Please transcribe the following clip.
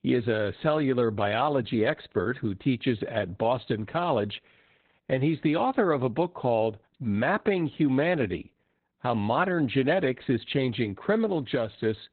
He is a cellular biology expert who teaches at Boston College and he's the author of a book called Mapping Humanity: How Modern Genetics is Changing Criminal Justice,